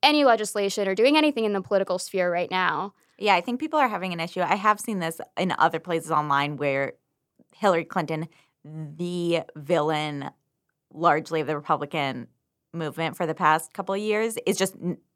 any legislation or doing anything in the political sphere right now. Yeah, I think people are having an issue. I have seen this in other places online where Hillary Clinton, the villain largely of the Republican movement for the past couple of years, is just